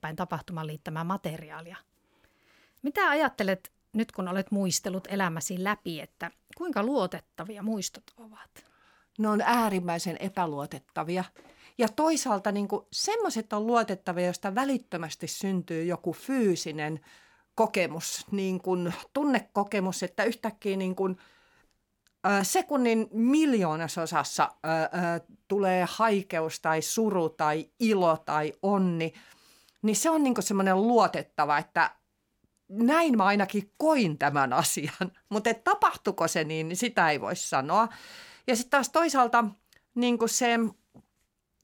tapahtuman liittämää materiaalia? Mitä ajattelet nyt, kun olet muistellut elämäsi läpi, että kuinka luotettavia muistot ovat? Ne on äärimmäisen epäluotettavia. Ja toisaalta niin semmoiset on luotettavia, joista välittömästi syntyy joku fyysinen kokemus, niin kuin tunnekokemus, että yhtäkkiä... Niin kuin, Sekunnin osassa öö, tulee haikeus tai suru tai ilo tai onni, niin se on niinku semmoinen luotettava, että näin mä ainakin koin tämän asian. Mutta tapahtuko se, niin sitä ei voi sanoa. Ja sitten taas toisaalta niinku se,